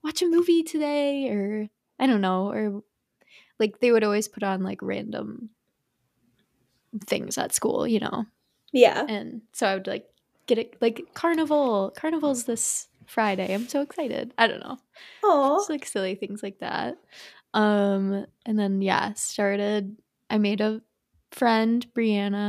watch a movie today, or I don't know, or like they would always put on like random things at school, you know? Yeah, and so I would like. Get it like carnival. Carnival's this Friday. I'm so excited. I don't know. Oh, it's like silly things like that. Um, and then, yeah, started. I made a friend, Brianna.